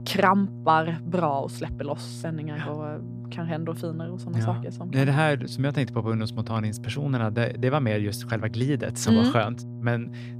krampar bra och släpper loss sändningar ja. och kan hända finare och såna ja. saker. Som... Det här som jag tänkte på, på ungdomsmottagningspersonerna, det, det var mer just själva glidet som mm. var skönt. Men